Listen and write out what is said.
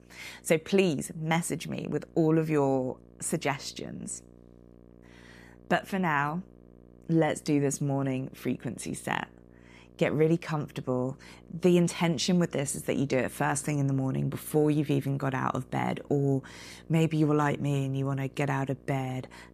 so please message me with all of your suggestions but for now let's do this morning frequency set get really comfortable the intention with this is that you do it first thing in the morning before you've even got out of bed or maybe you're like me and you want to get out of bed